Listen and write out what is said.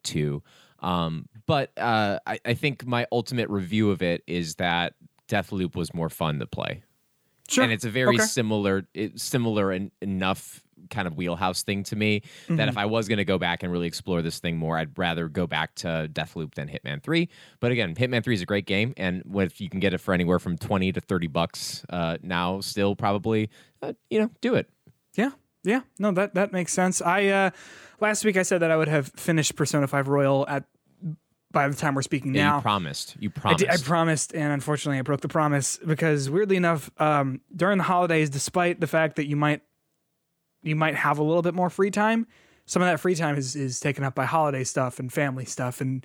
to. Um, but, uh, I, I think my ultimate review of it is that Deathloop was more fun to play. Sure. and it's a very okay. similar similar enough kind of wheelhouse thing to me mm-hmm. that if I was going to go back and really explore this thing more I'd rather go back to Deathloop than Hitman 3 but again Hitman 3 is a great game and if you can get it for anywhere from 20 to 30 bucks uh, now still probably uh, you know do it yeah yeah no that that makes sense i uh last week i said that i would have finished persona 5 royal at by the time we're speaking yeah, now, you promised. You promised. I, did, I promised, and unfortunately, I broke the promise because, weirdly enough, um, during the holidays, despite the fact that you might you might have a little bit more free time, some of that free time is is taken up by holiday stuff and family stuff and